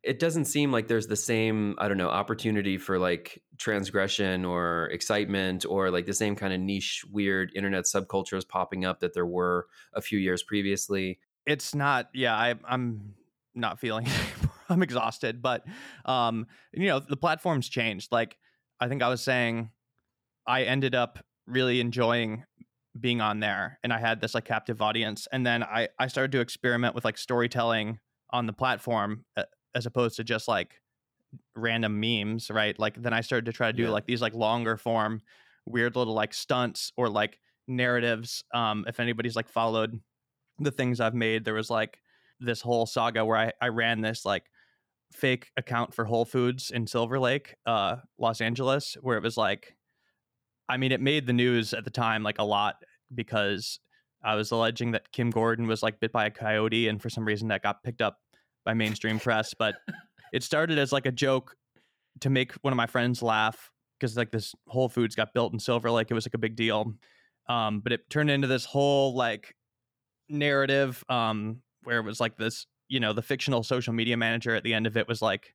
it doesn't seem like there's the same I don't know opportunity for like transgression or excitement or like the same kind of niche weird internet subcultures popping up that there were a few years previously. It's not, yeah. I, I'm not feeling. It. I'm exhausted, but um, you know the platforms changed. Like I think I was saying, I ended up really enjoying being on there and I had this like captive audience and then I I started to experiment with like storytelling on the platform uh, as opposed to just like random memes right like then I started to try to do yeah. like these like longer form weird little like stunts or like narratives um if anybody's like followed the things I've made there was like this whole saga where I, I ran this like fake account for Whole Foods in Silver Lake uh Los Angeles where it was like I mean, it made the news at the time like a lot because I was alleging that Kim Gordon was like bit by a coyote. And for some reason, that got picked up by mainstream press. But it started as like a joke to make one of my friends laugh because like this Whole Foods got built in silver. Like it was like a big deal. Um, but it turned into this whole like narrative um, where it was like this, you know, the fictional social media manager at the end of it was like,